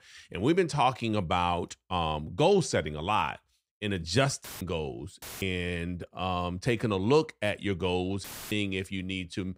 and we've been talking about um, goal setting a lot in adjusting goals right. and um, taking a look at your goals seeing if you need to